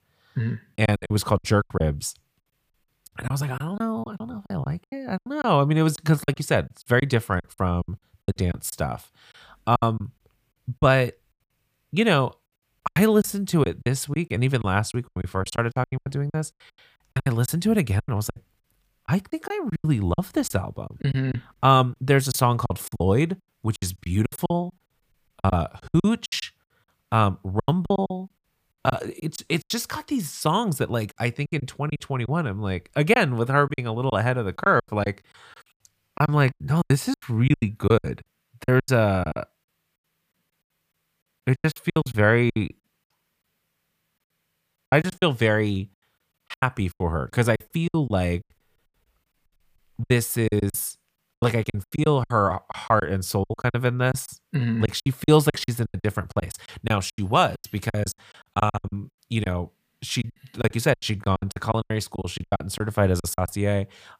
mm-hmm. and it was called Jerk Ribs and I was like I don't know I don't know if I like it I don't know I mean it was cuz like you said it's very different from the dance stuff um, but you know I listened to it this week and even last week when we first started talking about doing this and I listened to it again and I was like I think I really love this album. Mm-hmm. Um, there's a song called "Floyd," which is beautiful. Uh, "Hooch," um, "Rumble." Uh, it's it's just got these songs that like I think in 2021 I'm like again with her being a little ahead of the curve. Like I'm like, no, this is really good. There's a. It just feels very. I just feel very happy for her because I feel like this is like I can feel her heart and soul kind of in this mm. like she feels like she's in a different place now she was because um you know she like you said she'd gone to culinary school she'd gotten certified as a saucier um in tw-